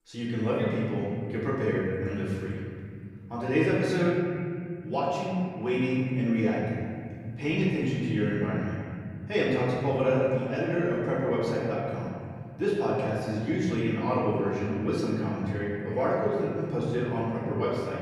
so you can love your people, get prepared, and live free. On today's episode, watching, waiting, and reacting, paying attention to your environment. Hey, I'm Todd Sepulveda, the editor of PrepperWebsite.com. This podcast is usually an audible version with some commentary of articles that have been posted on Prepper